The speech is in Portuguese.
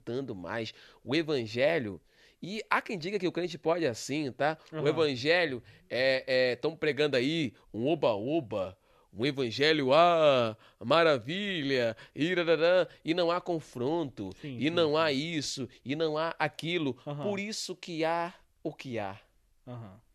mais o Evangelho. E há quem diga que o crente pode assim, tá? O uhum. Evangelho é. estão é, pregando aí um oba-oba. Um evangelho, ah, maravilha, iradadã, e não há confronto, sim, sim. e não há isso, e não há aquilo. Uh-huh. Por isso que há o que há.